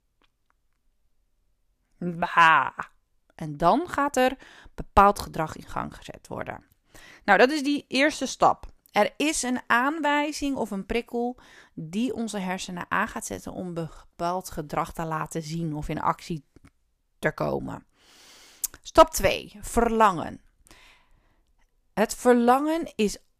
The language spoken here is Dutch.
Bah. En dan gaat er bepaald gedrag in gang gezet worden. Nou, dat is die eerste stap. Er is een aanwijzing of een prikkel die onze hersenen aan gaat zetten om bepaald gedrag te laten zien of in actie te komen. Stap 2: Verlangen. Het verlangen is